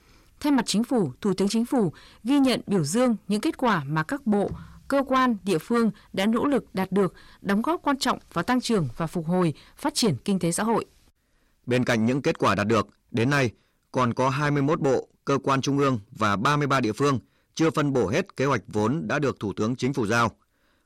thay mặt chính phủ, Thủ tướng Chính phủ ghi nhận biểu dương những kết quả mà các bộ, cơ quan, địa phương đã nỗ lực đạt được, đóng góp quan trọng vào tăng trưởng và phục hồi, phát triển kinh tế xã hội. Bên cạnh những kết quả đạt được, đến nay còn có 21 bộ, cơ quan trung ương và 33 địa phương chưa phân bổ hết kế hoạch vốn đã được Thủ tướng Chính phủ giao.